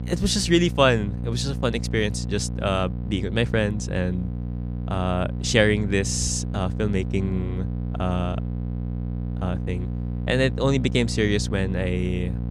it was just really fun. It was just a fun experience, just uh being with my friends and uh sharing this uh, filmmaking uh, uh thing. And it only became serious when I